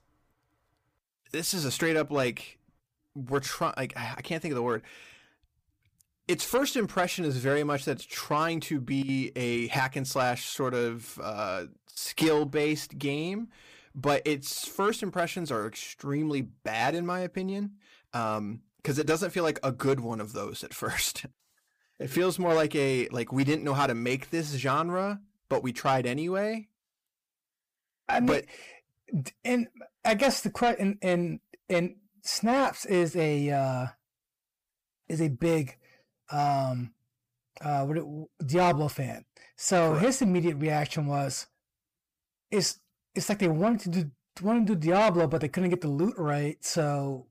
this is a straight up like, we're trying. Like I can't think of the word. Its first impression is very much that it's trying to be a hack and slash sort of uh, skill based game. But its first impressions are extremely bad in my opinion, because um, it doesn't feel like a good one of those at first. It feels more like a like we didn't know how to make this genre, but we tried anyway. I but, mean, and I guess the question in in snaps is a uh, is a big um, uh, Diablo fan. So correct. his immediate reaction was is. It's like they wanted to do wanted to do Diablo but they couldn't get the loot right, so